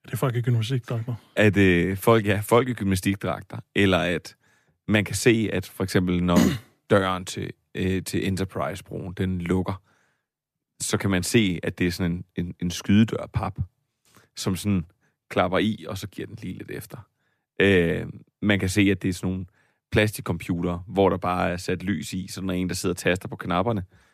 er det folk i gymnastikdragter? Er øh, folk, ja, folk i gymnastikdragter? Eller at man kan se, at for eksempel når døren til, øh, til Enterprise-broen, den lukker, så kan man se, at det er sådan en, en, en som sådan klapper i, og så giver den lige lidt efter. Øh, man kan se, at det er sådan nogle, plastikcomputer, hvor der bare er sat lys i, så når en, der sidder og taster på knapperne,